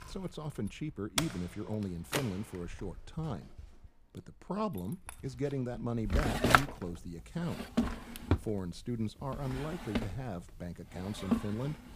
so it's often cheaper even if you're only in finland for a short time but the problem is getting that money back when you close the account foreign students are unlikely to have bank accounts in finland